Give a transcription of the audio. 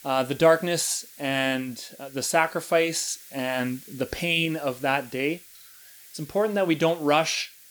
uh, the darkness and uh, the sacrifice and the pain of that day. It's important that we don't rush